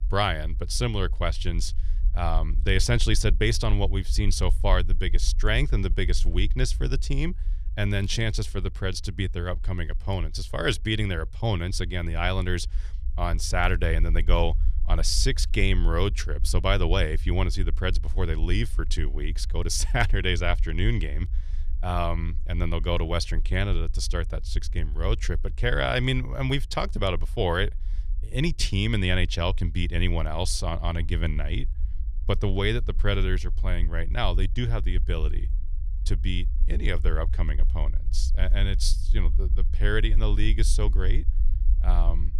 brian but similar questions um, they essentially said based on what we've seen so far the biggest strength and the biggest weakness for the team and then chances for the Preds to beat their upcoming opponents. As far as beating their opponents, again, the Islanders on Saturday, and then they go on a six game road trip. So, by the way, if you want to see the Preds before they leave for two weeks, go to Saturday's afternoon game. Um, and then they'll go to Western Canada to start that six game road trip. But, Kara, I mean, and we've talked about it before it, any team in the NHL can beat anyone else on, on a given night. But the way that the Predators are playing right now, they do have the ability. To beat any of their upcoming opponents. And it's, you know, the, the parity in the league is so great. Um,